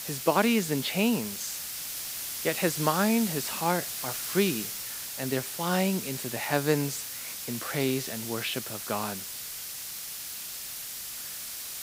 His body is in chains, yet his mind, his heart are free, and they're flying into the heavens in praise and worship of God.